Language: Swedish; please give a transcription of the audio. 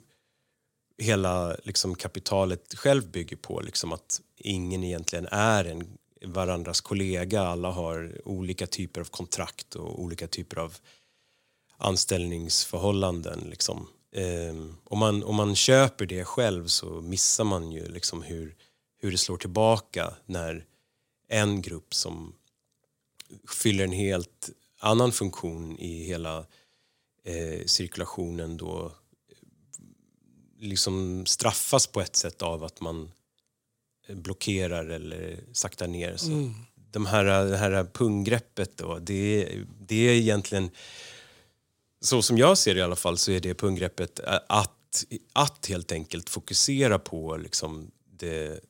hela liksom kapitalet själv bygger på, liksom att ingen egentligen är en varandras kollega, alla har olika typer av kontrakt och olika typer av anställningsförhållanden. Liksom. Ehm, om, man, om man köper det själv så missar man ju liksom hur, hur det slår tillbaka när en grupp som fyller en helt annan funktion i hela eh, cirkulationen då liksom straffas på ett sätt av att man blockerar eller saktar ner. Så mm. de här, de här pungreppet då, det här punggreppet då, det är egentligen så som jag ser det i alla fall så är det punggreppet att, att helt enkelt fokusera på liksom det